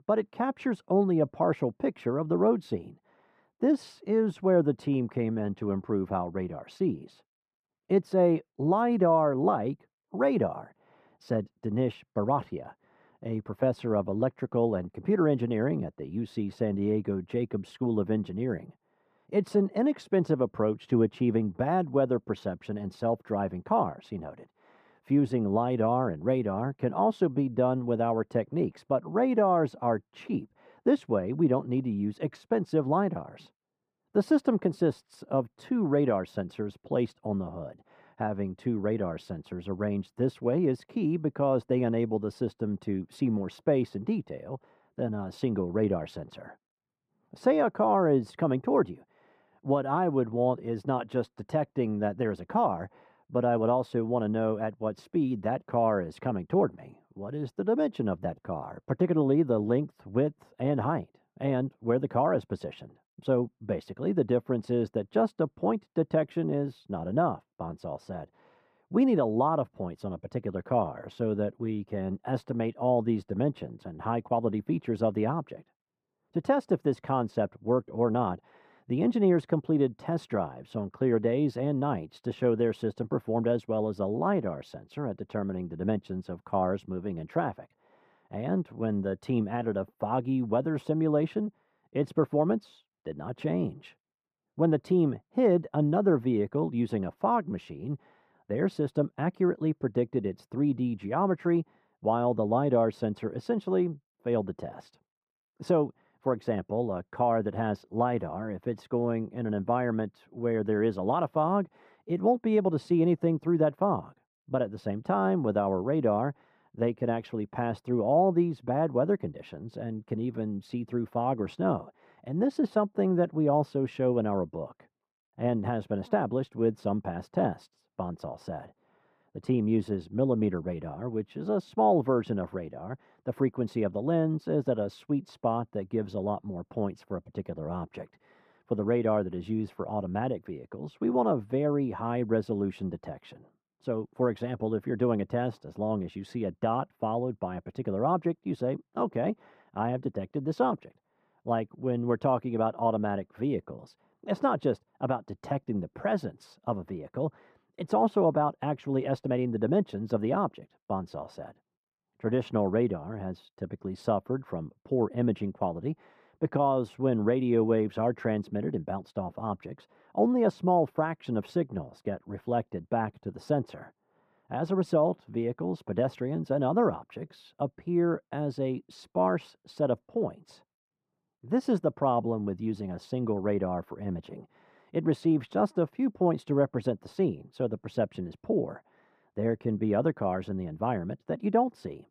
but it captures only a partial picture of the road scene. This is where the team came in to improve how radar sees. It's a LIDAR like radar, said Danish Bharatia, a professor of electrical and computer engineering at the UC San Diego Jacobs School of Engineering. It's an inexpensive approach to achieving bad weather perception in self driving cars, he noted. Fusing LiDAR and radar can also be done with our techniques, but radars are cheap. This way, we don't need to use expensive LiDARs. The system consists of two radar sensors placed on the hood. Having two radar sensors arranged this way is key because they enable the system to see more space and detail than a single radar sensor. Say a car is coming toward you. What I would want is not just detecting that there is a car, but I would also want to know at what speed that car is coming toward me. What is the dimension of that car, particularly the length, width, and height, and where the car is positioned? So basically, the difference is that just a point detection is not enough, Bonsall said. We need a lot of points on a particular car so that we can estimate all these dimensions and high quality features of the object. To test if this concept worked or not, the engineers completed test drives on clear days and nights to show their system performed as well as a LIDAR sensor at determining the dimensions of cars moving in traffic. And when the team added a foggy weather simulation, its performance did not change. When the team hid another vehicle using a fog machine, their system accurately predicted its 3D geometry, while the LIDAR sensor essentially failed the test. So, for example, a car that has LIDAR, if it's going in an environment where there is a lot of fog, it won't be able to see anything through that fog. But at the same time, with our radar, they can actually pass through all these bad weather conditions and can even see through fog or snow. And this is something that we also show in our book and has been established with some past tests, Bonsall said. The team uses millimeter radar, which is a small version of radar. The frequency of the lens is at a sweet spot that gives a lot more points for a particular object. For the radar that is used for automatic vehicles, we want a very high resolution detection. So, for example, if you're doing a test, as long as you see a dot followed by a particular object, you say, OK, I have detected this object. Like when we're talking about automatic vehicles, it's not just about detecting the presence of a vehicle. It's also about actually estimating the dimensions of the object, Bonsall said. Traditional radar has typically suffered from poor imaging quality because when radio waves are transmitted and bounced off objects, only a small fraction of signals get reflected back to the sensor. As a result, vehicles, pedestrians, and other objects appear as a sparse set of points. This is the problem with using a single radar for imaging. It receives just a few points to represent the scene, so the perception is poor. There can be other cars in the environment that you don't see,